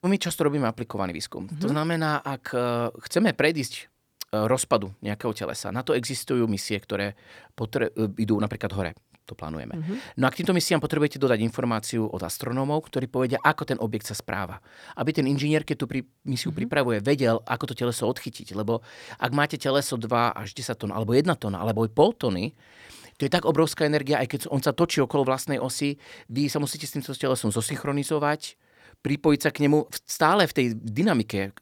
My často robíme aplikovaný výskum uh-huh. to znamená, ak uh, chceme predísť uh, rozpadu nejakého telesa na to existujú misie, ktoré potre- uh, idú napríklad hore to plánujeme. Mm-hmm. No a k týmto misiám potrebujete dodať informáciu od astronómov, ktorí povedia, ako ten objekt sa správa. Aby ten inžinier, keď tú misiu mm-hmm. pripravuje, vedel, ako to teleso odchytiť. Lebo ak máte teleso 2 až 10 ton, alebo 1 tón, alebo aj pol tony, to je tak obrovská energia, aj keď on sa točí okolo vlastnej osy. Vy sa musíte s týmto telesom zosynchronizovať, pripojiť sa k nemu stále v tej dynamike